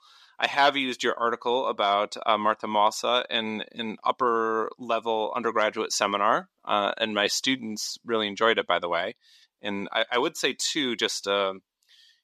I have used your article about uh, Martha Masa in an upper level undergraduate seminar, uh, and my students really enjoyed it by the way. And I, I would say too, just